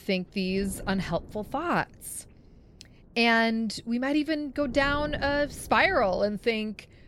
think these unhelpful thoughts. And we might even go down a spiral and think,